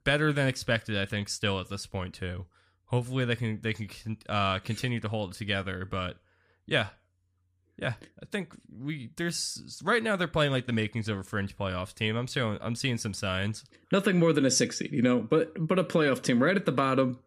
better than expected I think still at this point too. Hopefully they can they can uh continue to hold it together, but yeah. Yeah, I think we there's right now they're playing like the makings of a fringe playoffs team. I'm seeing I'm seeing some signs. Nothing more than a sixty, you know, but but a playoff team right at the bottom.